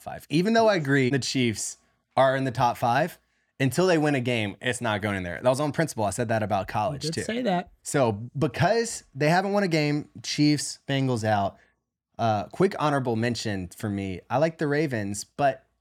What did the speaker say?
five. Even though I agree the Chiefs are in the top five until they win a game it's not going in there that was on principle i said that about college I did too say that so because they haven't won a game chiefs bengals out uh quick honorable mention for me i like the ravens but